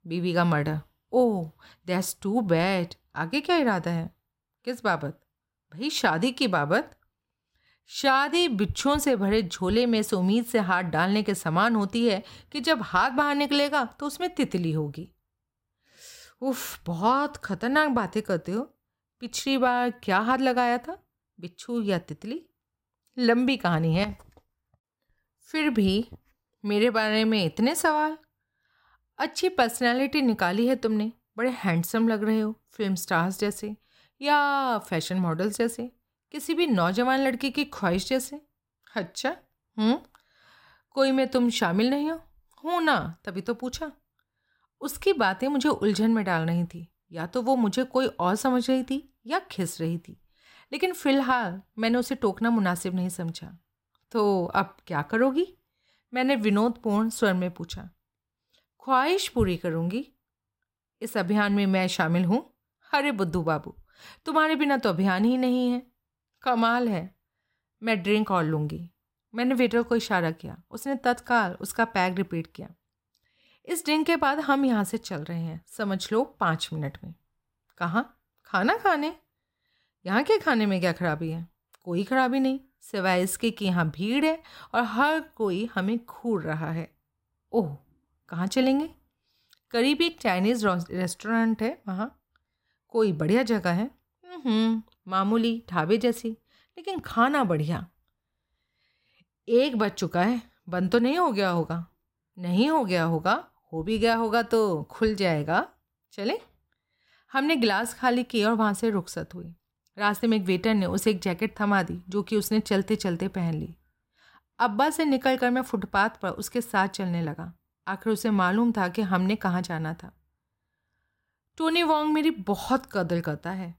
बीवी का murder oh that's to bad आगे क्या इरादा है किस बाबत भाई शादी की बाबत शादी बिच्छुओं से भरे झोले में इस उम्मीद से हाथ डालने के समान होती है कि जब हाथ बाहर निकलेगा तो उसमें तितली होगी उफ बहुत खतरनाक बातें करते हो पिछली बार क्या हाथ लगाया था बिच्छू या तितली लंबी कहानी है फिर भी मेरे बारे में इतने सवाल अच्छी पर्सनालिटी निकाली है तुमने बड़े हैंडसम लग रहे हो फिल्म स्टार्स जैसे या फैशन मॉडल्स जैसे किसी भी नौजवान लड़की की ख्वाहिश जैसे अच्छा हुँ? कोई में तुम शामिल नहीं हो ना तभी तो पूछा उसकी बातें मुझे उलझन में डाल रही थी या तो वो मुझे कोई और समझ रही थी या खिस रही थी लेकिन फ़िलहाल मैंने उसे टोकना मुनासिब नहीं समझा तो अब क्या करोगी मैंने विनोदपूर्ण स्वर में पूछा ख्वाहिश पूरी करूँगी इस अभियान में मैं शामिल हूँ हरे बुद्धू बाबू तुम्हारे बिना तो अभियान ही नहीं है कमाल है मैं ड्रिंक और लूंगी। मैंने वेटर को इशारा किया उसने तत्काल उसका पैक रिपीट किया इस ड्रिंक के बाद हम यहाँ से चल रहे हैं समझ लो पांच मिनट में कहाँ खाना खाने यहाँ के खाने में क्या खराबी है कोई खराबी नहीं सिवाय इसके कि यहां भीड़ है और हर कोई हमें घूर रहा है ओह कहाँ चलेंगे करीबी एक चाइनीज़ रेस्टोरेंट है वहाँ कोई बढ़िया जगह है मामूली ढाबे जैसी लेकिन खाना बढ़िया एक बज चुका है बंद तो नहीं हो गया होगा नहीं हो गया होगा हो भी गया होगा तो खुल जाएगा चले हमने गिलास खाली किए और वहाँ से रुखसत हुई रास्ते में एक वेटर ने उसे एक जैकेट थमा दी जो कि उसने चलते चलते पहन ली अब्बा से निकलकर मैं फुटपाथ पर उसके साथ चलने लगा आखिर उसे मालूम था कि हमने कहाँ जाना था टोनी वोंग मेरी बहुत कदर करता है